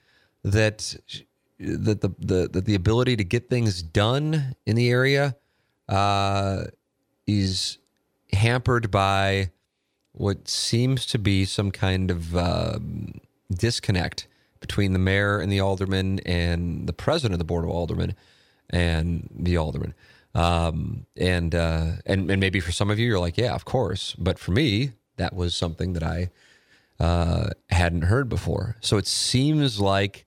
that that the the ability to get things done in the area uh, is hampered by what seems to be some kind of uh, disconnect between the mayor and the alderman and the president of the Board of aldermen and the alderman. Um, and uh, and and maybe for some of you, you're like, yeah, of course, but for me, that was something that I uh, hadn't heard before. So it seems like,